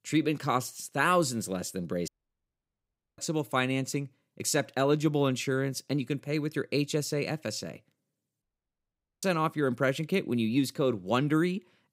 treatment costs thousands less than braces flexible financing accept eligible insurance and you can pay with your hsa fsa 80% off your impression kit when you use code WONDERY